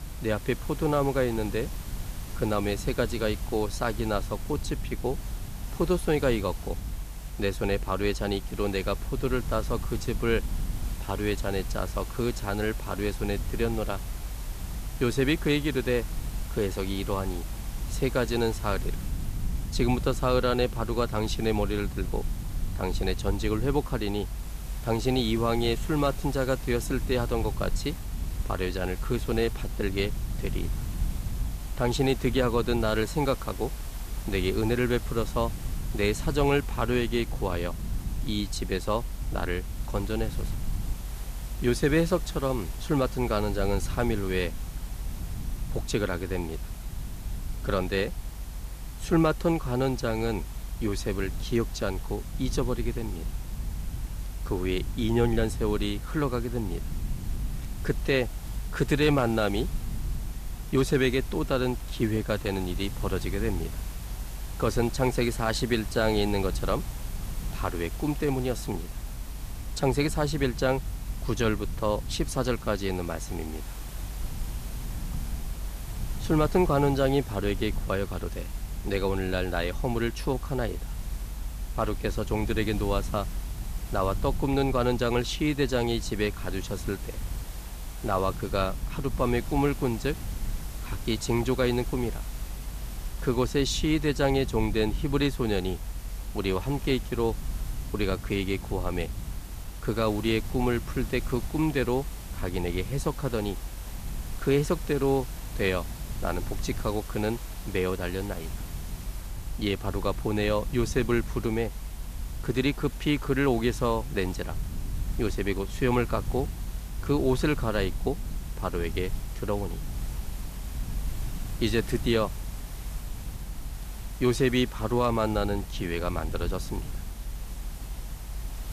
내 앞에 포도나무가 있는데 그 나무에 세 가지가 있고 싹이 나서 꽃이 피고 포도송이가 익었고 내 손에 바루의 잔이 있기로 내가 포도를 따서 그 집을 바루의 잔에 짜서 그 잔을 바루의 손에 들였노라. 요셉이 그 얘기를 되그 해석이 이러하니 세 가지는 사흘이라. 지금부터 사흘 안에 바루가 당신의 머리를 들고 당신의 전직을 회복하리니 당신이 이왕에 술 맡은 자가 되었을 때 하던 것 같이 바루의 잔을 그 손에 받들게 되리이다. 당신이 득이하거든 나를 생각하고 내게 은혜를 베풀어서 내 사정을 바로에게 구하여이 집에서 나를 건져내소서 요셉의 해석처럼 술 맡은 관원장은 3일 후에 복직을 하게 됩니다 그런데 술 맡은 관원장은 요셉을 기억지 않고 잊어버리게 됩니다 그 후에 2년이란 세월이 흘러가게 됩니다 그때 그들의 만남이 요셉에게 또 다른 기회가 되는 일이 벌어지게 됩니다 그것은 창세기 41장에 있는 것처럼 바로의 꿈 때문이었습니다. 창세기 41장 9절부터 14절까지 있는 말씀입니다. 술 맡은 관원장이 바로에게 구하여 가로되 내가 오늘날 나의 허물을 추억하나이다. 바로께서 종들에게 놓아서 나와 떡 굽는 관원장을 시대장이 집에 가두셨을 때, 나와 그가 하룻밤에 꿈을 꾼 즉, 각기 징조가 있는 꿈이라, 그곳의 시대장에 의 종된 히브리 소년이 우리와 함께 있기로 우리가 그에게 고함해. 그가 우리의 꿈을 풀때그 꿈대로 각인에게 해석하더니 그 해석대로 되어 나는 복직하고 그는 매어 달렸나이다. 예 바로가 보내어 요셉을 부름에 그들이 급히 그를 옥에서 낸제라 요셉이 곧 수염을 깎고 그 옷을 갈아입고 바로에게 들어오니. 이제 드디어 요셉이 바로와 만나는 기회가 만들어졌습니다.